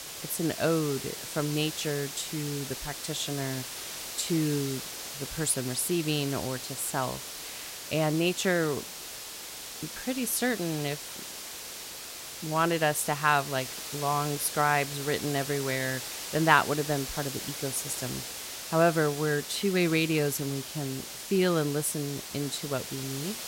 it's an ode from nature to the practitioner to the person receiving or to self and nature I'm pretty certain if wanted us to have like long scribes written everywhere then that would have been part of the ecosystem however we're two-way radios and we can feel and listen into what we need